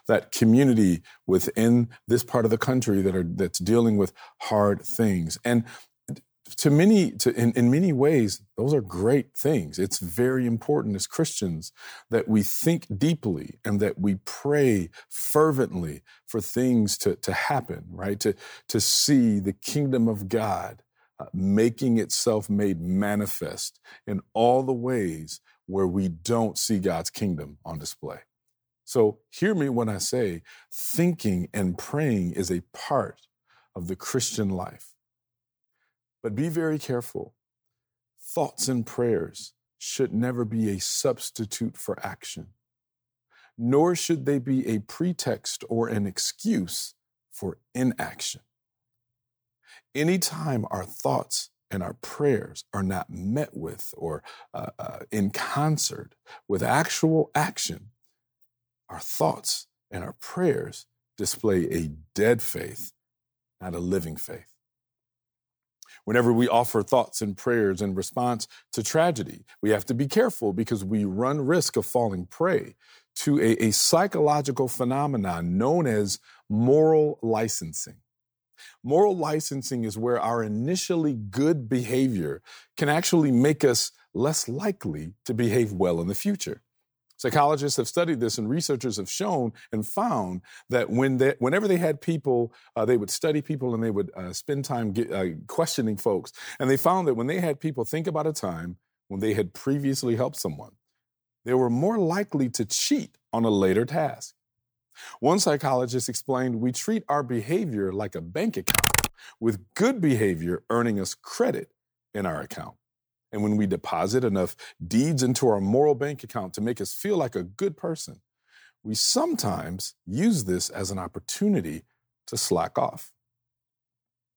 that community within this part of the country that are that's dealing with hard things. And to many, to, in, in many ways, those are great things. It's very important as Christians that we think deeply and that we pray fervently for things to, to happen, right? To, to see the kingdom of God making itself made manifest in all the ways where we don't see God's kingdom on display. So hear me when I say thinking and praying is a part of the Christian life. But be very careful. Thoughts and prayers should never be a substitute for action, nor should they be a pretext or an excuse for inaction. Anytime our thoughts and our prayers are not met with or uh, uh, in concert with actual action, our thoughts and our prayers display a dead faith, not a living faith. Whenever we offer thoughts and prayers in response to tragedy, we have to be careful because we run risk of falling prey to a, a psychological phenomenon known as moral licensing. Moral licensing is where our initially good behavior can actually make us less likely to behave well in the future. Psychologists have studied this and researchers have shown and found that when they, whenever they had people, uh, they would study people and they would uh, spend time get, uh, questioning folks. And they found that when they had people think about a time when they had previously helped someone, they were more likely to cheat on a later task. One psychologist explained we treat our behavior like a bank account, with good behavior earning us credit in our account. And when we deposit enough deeds into our moral bank account to make us feel like a good person, we sometimes use this as an opportunity to slack off.